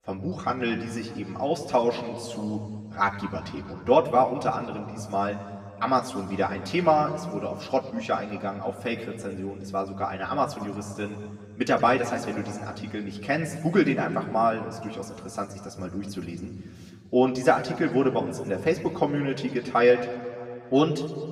vom Buchhandel, die sich eben austauschen zu Ratgeberthemen. Und dort war unter anderem diesmal. Amazon wieder ein Thema, es wurde auf Schrottbücher eingegangen, auf Fake-Rezensionen, es war sogar eine Amazon-Juristin mit dabei. Das heißt, wenn du diesen Artikel nicht kennst, google den einfach mal. Es ist durchaus interessant, sich das mal durchzulesen. Und dieser Artikel wurde bei uns in der Facebook-Community geteilt und